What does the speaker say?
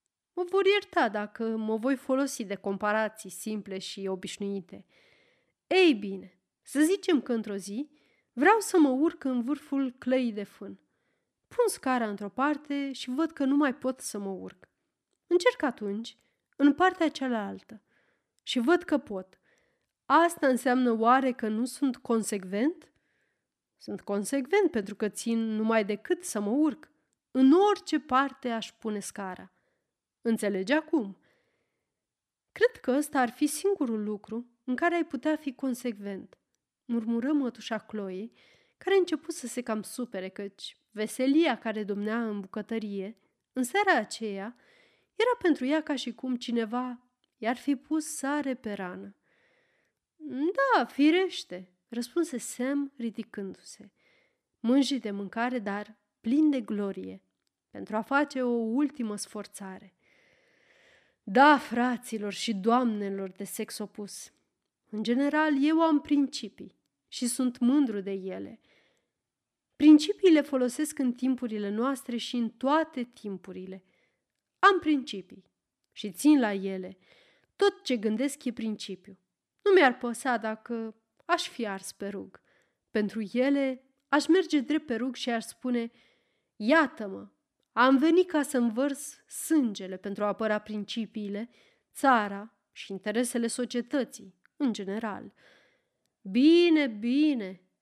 Mă vor ierta dacă mă voi folosi de comparații simple și obișnuite. Ei bine, să zicem că într-o zi vreau să mă urc în vârful clăii de fân. Pun scara într-o parte și văd că nu mai pot să mă urc. Încerc atunci în partea cealaltă și văd că pot. Asta înseamnă oare că nu sunt consecvent? Sunt consecvent pentru că țin numai decât să mă urc. În orice parte aș pune scara. Înțelege acum. Cred că ăsta ar fi singurul lucru în care ai putea fi consecvent. Murmură mătușa Chloe, care a început să se cam supere, căci veselia care domnea în bucătărie, în seara aceea, era pentru ea ca și cum cineva i-ar fi pus sare pe rană. Da, firește, răspunse Sam ridicându-se. Mânji de mâncare, dar plin de glorie, pentru a face o ultimă sforțare. Da, fraților și doamnelor de sex opus, în general, eu am principii și sunt mândru de ele. Principiile folosesc în timpurile noastre și în toate timpurile. Am principii și țin la ele. Tot ce gândesc e principiu. Nu mi-ar păsa dacă aș fi ars pe rug. Pentru ele aș merge drept pe rug și aș spune Iată-mă, am venit ca să învărs sângele pentru a apăra principiile, țara și interesele societății. În general. Bine, bine,